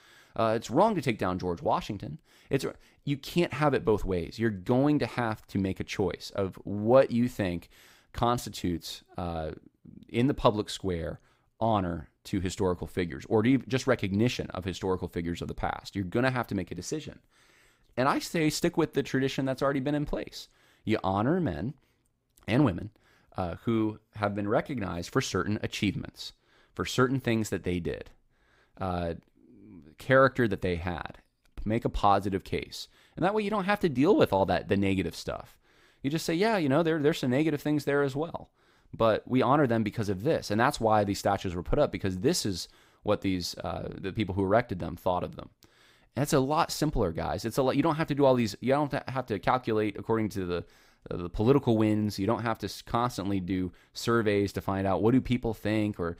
Uh, it's wrong to take down George Washington. It's you can't have it both ways. You're going to have to make a choice of what you think constitutes uh, in the public square honor to historical figures or just recognition of historical figures of the past. You're going to have to make a decision, and I say stick with the tradition that's already been in place. You honor men and women uh, who have been recognized for certain achievements, for certain things that they did. Uh, Character that they had, make a positive case, and that way you don't have to deal with all that the negative stuff. You just say, yeah, you know, there, there's some negative things there as well, but we honor them because of this, and that's why these statues were put up because this is what these uh, the people who erected them thought of them. That's a lot simpler, guys. It's a lot. You don't have to do all these. You don't have to calculate according to the uh, the political winds. You don't have to constantly do surveys to find out what do people think or